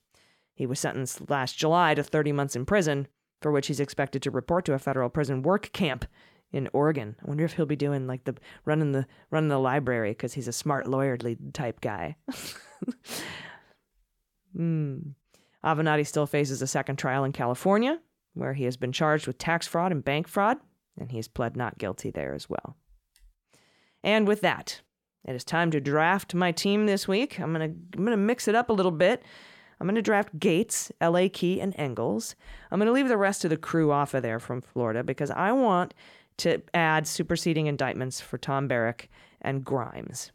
He was sentenced last July to 30 months in prison, for which he's expected to report to a federal prison work camp. In Oregon. I wonder if he'll be doing like the running the running the library, because he's a smart lawyerly type guy. Hmm. Avenatti still faces a second trial in California, where he has been charged with tax fraud and bank fraud, and he has pled not guilty there as well. And with that, it is time to draft my team this week. I'm gonna I'm gonna mix it up a little bit. I'm gonna draft Gates, LA Key, and Engels. I'm gonna leave the rest of the crew off of there from Florida because I want to add superseding indictments for Tom Barrack and Grimes,